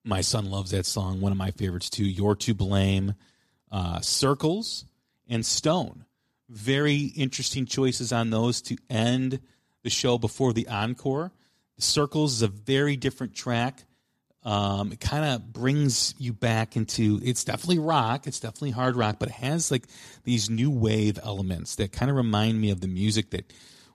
my son loves that song one of my favorites too you're to blame uh circles and stone very interesting choices on those to end the show before the encore circles is a very different track um it kind of brings you back into it's definitely rock it's definitely hard rock but it has like these new wave elements that kind of remind me of the music that